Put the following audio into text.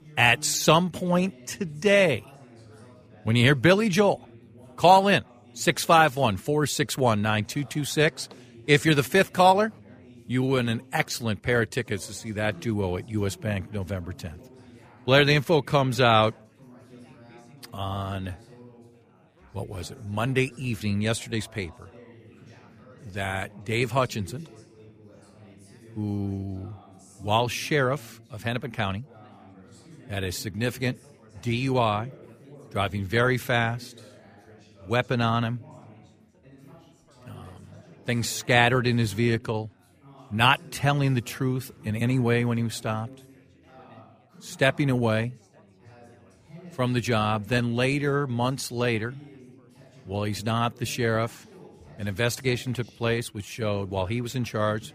at some point today. When you hear Billy Joel, call in 651 461 9226. If you're the fifth caller, you win an excellent pair of tickets to see that duo at U.S. Bank November 10th. Blair, the info comes out on, what was it, Monday evening, yesterday's paper, that Dave Hutchinson, who, while sheriff of Hennepin County, had a significant DUI. Driving very fast, weapon on him, um, things scattered in his vehicle, not telling the truth in any way when he was stopped, stepping away from the job. Then, later, months later, while he's not the sheriff, an investigation took place which showed while he was in charge,